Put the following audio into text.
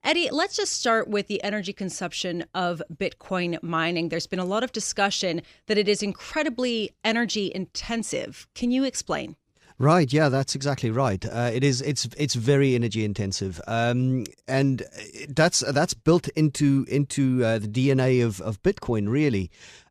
Eddie let's just start with the energy consumption of bitcoin mining there's been a lot of discussion that it is incredibly energy intensive can you explain Right, yeah, that's exactly right. Uh, It is. It's it's very energy intensive, Um, and that's that's built into into uh, the DNA of of Bitcoin, really.